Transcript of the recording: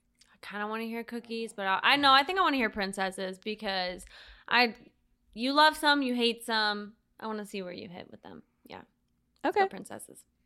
I kind of want to hear cookies, but I know I, I think I want to hear princesses because I you love some, you hate some. I want to see where you hit with them. Yeah. Okay. Let's go princesses.